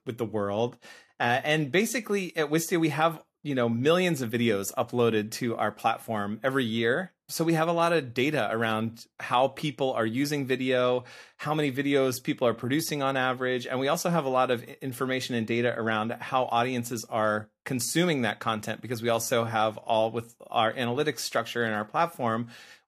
with the world, uh, and basically at Wistia we have you know millions of videos uploaded to our platform every year. So we have a lot of data around how people are using video, how many videos people are producing on average, and we also have a lot of information and data around how audiences are consuming that content. Because we also have all with our analytics structure and our platform,